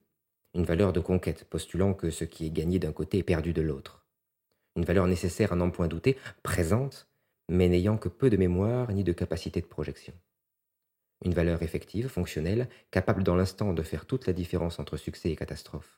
Une valeur de conquête postulant que ce qui est gagné d'un côté est perdu de l'autre. Une valeur nécessaire à n'en point douter, présente, mais n'ayant que peu de mémoire ni de capacité de projection. Une valeur effective, fonctionnelle, capable dans l'instant de faire toute la différence entre succès et catastrophe.